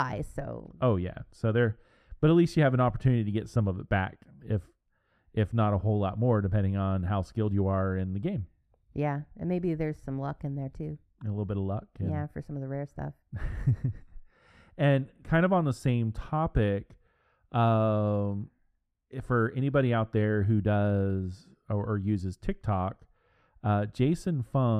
So oh yeah, so there. But at least you have an opportunity to get some of it back if, if not a whole lot more, depending on how skilled you are in the game. Yeah, and maybe there's some luck in there too a little bit of luck yeah. yeah for some of the rare stuff and kind of on the same topic um, for anybody out there who does or, or uses tiktok uh, jason